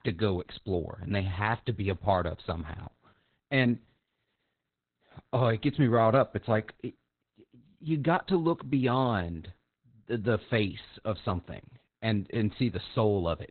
to go explore and they have to be a part of somehow. And oh, it gets me riled up. It's like it, you got to look beyond the face of something and, and see the soul of